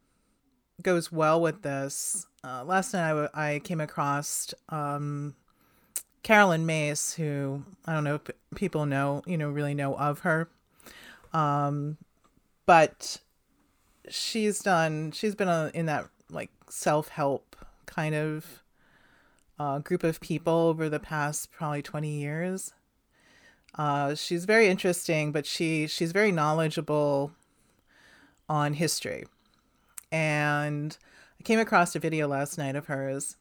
goes well with this uh last night i, w- I came across um Carolyn Mace, who I don't know if people know, you know, really know of her. Um, but she's done she's been in that, like self help kind of uh, group of people over the past probably 20 years. Uh, she's very interesting, but she she's very knowledgeable on history. And I came across a video last night of hers.